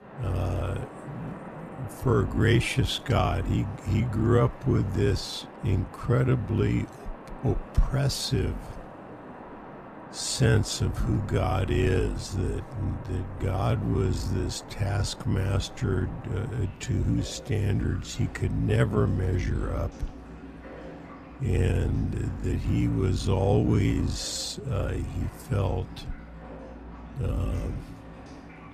for a gracious God. He, he grew up with this incredibly oppressive sense of who God is—that that God was this taskmaster to whose standards he could never measure up, and that he was always uh, he felt uh,